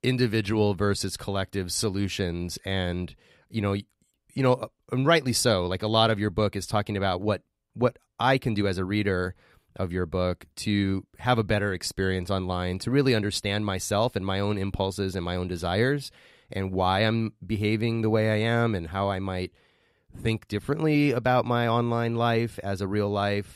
individual versus collective solutions and you know you know and rightly so like a lot of your book is talking about what what i can do as a reader of your book to have a better experience online to really understand myself and my own impulses and my own desires and why i'm behaving the way i am and how i might think differently about my online life as a real life